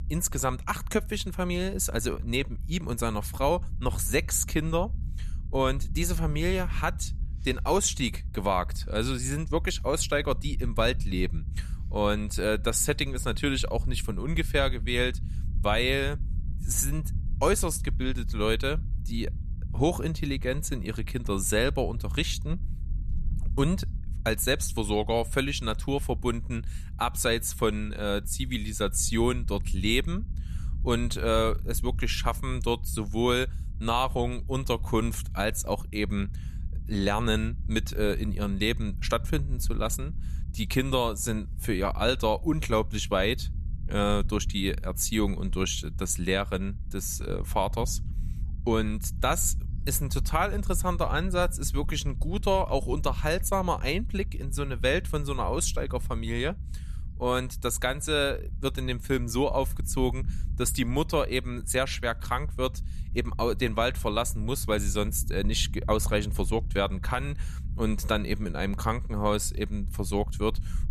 insgesamt achtköpfigen Familie ist, also neben ihm und seiner Frau noch sechs Kinder. Und diese Familie hat den Ausstieg gewagt. Also sie sind wirklich Aussteiger, die im Wald leben. Und äh, das Setting ist natürlich auch nicht von ungefähr gewählt, weil es sind äußerst gebildete Leute, die. Hochintelligenz sind, ihre Kinder selber unterrichten und als Selbstversorger völlig naturverbunden, abseits von äh, Zivilisation dort leben und äh, es wirklich schaffen, dort sowohl Nahrung, Unterkunft als auch eben Lernen mit äh, in ihrem Leben stattfinden zu lassen. Die Kinder sind für ihr Alter unglaublich weit äh, durch die Erziehung und durch das Lehren des äh, Vaters. Und das ist ein total interessanter Ansatz, ist wirklich ein guter, auch unterhaltsamer Einblick in so eine Welt von so einer Aussteigerfamilie. Und das Ganze wird in dem Film so aufgezogen, dass die Mutter eben sehr schwer krank wird, eben den Wald verlassen muss, weil sie sonst nicht ausreichend versorgt werden kann und dann eben in einem Krankenhaus eben versorgt wird.